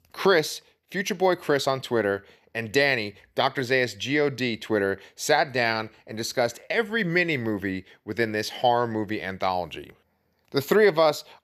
Chris, future boy Chris on Twitter, and Danny, Dr. Zaius G O D Twitter, sat down and discussed every mini movie within this horror movie anthology. The three of us